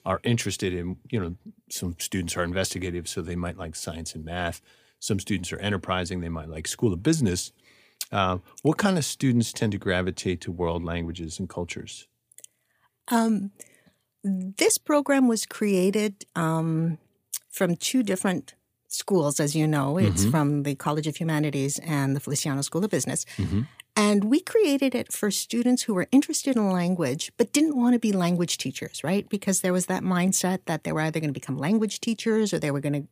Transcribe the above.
are interested in, you know, some students are investigative, so they might like science and math. Some students are enterprising, they might like school of business. Uh, what kind of students tend to gravitate to world languages and cultures? Um, this program was created um, from two different Schools, as you know, mm-hmm. it's from the College of Humanities and the Feliciano School of Business, mm-hmm. and we created it for students who were interested in language but didn't want to be language teachers, right? Because there was that mindset that they were either going to become language teachers or they were going to